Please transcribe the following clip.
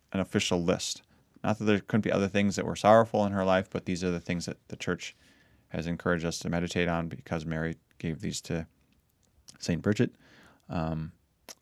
an official list. Not that there couldn't be other things that were sorrowful in her life, but these are the things that the church has encouraged us to meditate on because Mary gave these to Saint Bridget. Um,